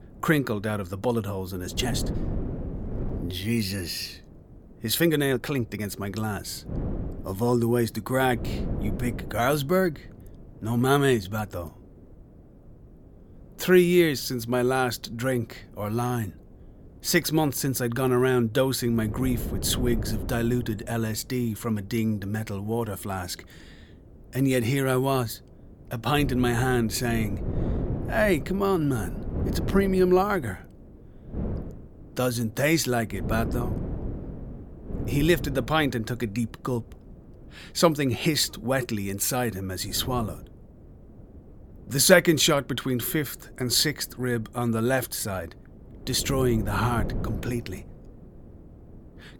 crinkled out of the bullet holes in his chest. Jesus. His fingernail clinked against my glass. Of all the ways to crack, you pick Carlsberg? No mames, vato. Three years since my last drink or line. 6 months since I'd gone around dosing my grief with swigs of diluted LSD from a dinged metal water flask and yet here I was a pint in my hand saying hey come on man it's a premium lager doesn't taste like it but though he lifted the pint and took a deep gulp something hissed wetly inside him as he swallowed the second shot between 5th and 6th rib on the left side Destroying the heart completely.